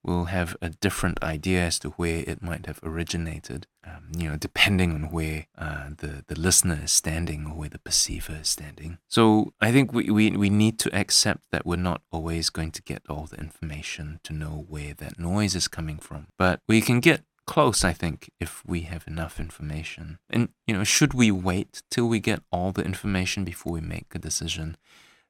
will have a different idea as to where it might have originated, um, you know depending on where uh, the, the listener is standing or where the perceiver is standing. So I think we, we, we need to accept that we're not always going to get all the information to know where that noise is coming from. But we can get close, I think, if we have enough information. And you know should we wait till we get all the information before we make a decision?